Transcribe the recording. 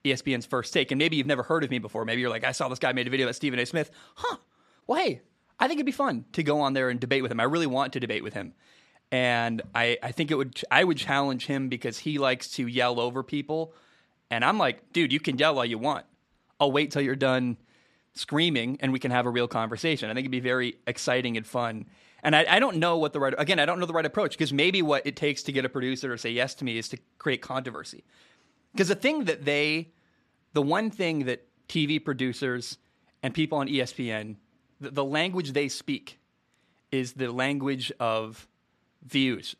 ESPN's first take, and maybe you've never heard of me before. Maybe you're like, I saw this guy made a video about Stephen A. Smith. Huh. Well, hey, I think it'd be fun to go on there and debate with him. I really want to debate with him. And I I think it would, ch- I would challenge him because he likes to yell over people. And I'm like, dude, you can yell all you want. I'll wait till you're done screaming and we can have a real conversation. I think it'd be very exciting and fun. And I, I don't know what the right, again, I don't know the right approach because maybe what it takes to get a producer to say yes to me is to create controversy. Because the thing that they, the one thing that TV producers and people on ESPN, the, the language they speak is the language of views,